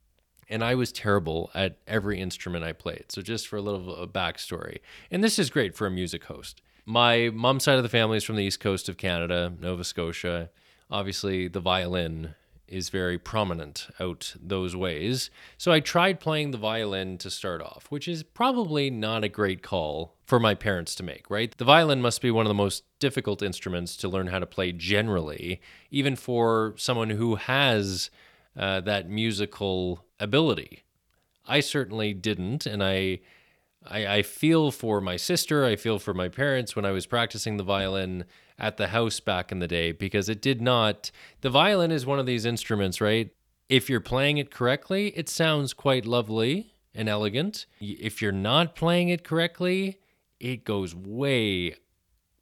and I was terrible at every instrument I played. So, just for a little a backstory, and this is great for a music host. My mom's side of the family is from the East Coast of Canada, Nova Scotia. Obviously, the violin. Is very prominent out those ways. So I tried playing the violin to start off, which is probably not a great call for my parents to make, right? The violin must be one of the most difficult instruments to learn how to play generally, even for someone who has uh, that musical ability. I certainly didn't, and I I, I feel for my sister, I feel for my parents when I was practicing the violin at the house back in the day, because it did not the violin is one of these instruments, right? If you're playing it correctly, it sounds quite lovely and elegant. If you're not playing it correctly, it goes way,